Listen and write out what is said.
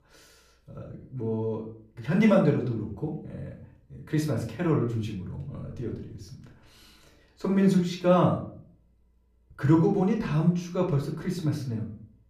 뭐, 현디 맘대로도 그렇고, 예, 크리스마스 캐롤을 중심으로, 어, 띄워드리겠습니다. 송민숙 씨가, 그러고 보니 다음 주가 벌써 크리스마스네요.